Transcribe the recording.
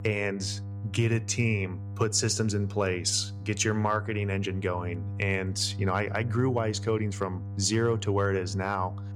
And get a team put systems in place get your marketing engine going and you know i, I grew wise codings from zero to where it is now